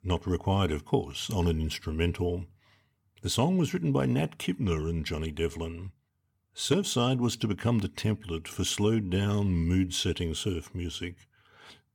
not required, of course, on an instrumental. The song was written by Nat Kipner and Johnny Devlin. Surfside was to become the template for slowed-down, mood-setting surf music.